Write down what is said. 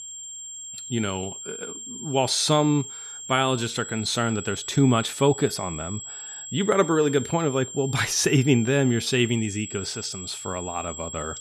you know uh, while some Biologists are concerned that there's too much focus on them. You brought up a really good point of like, well, by saving them, you're saving these ecosystems for a lot of other, a